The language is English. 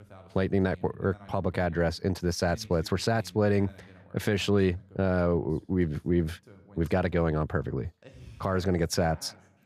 lightning network or public address into the sat splits. We're sat splitting officially. Uh, we've, we've, we've got it going on perfectly. Car is going to get sats.